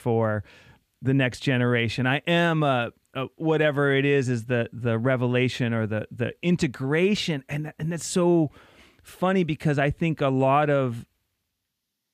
for the next generation. I am a, a, whatever it is is the the revelation or the the integration, and and that's so funny because I think a lot of